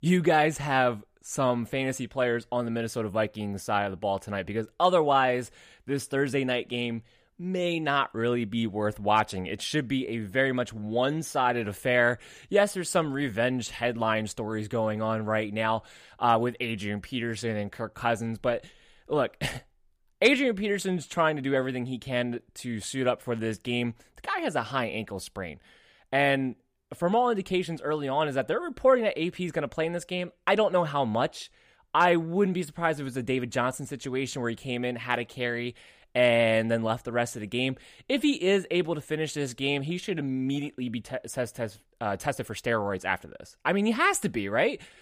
you guys have. Some fantasy players on the Minnesota Vikings side of the ball tonight because otherwise, this Thursday night game may not really be worth watching. It should be a very much one sided affair. Yes, there's some revenge headline stories going on right now uh, with Adrian Peterson and Kirk Cousins, but look, Adrian Peterson's trying to do everything he can to suit up for this game. The guy has a high ankle sprain and from all indications early on is that they're reporting that AP is going to play in this game. I don't know how much. I wouldn't be surprised if it was a David Johnson situation where he came in, had a carry, and then left the rest of the game. If he is able to finish this game, he should immediately be test tested. Uh, tested for steroids after this. I mean, he has to be, right?